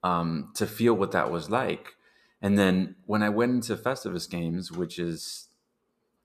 um, to feel what that was like. And then when I went into Festivus Games, which is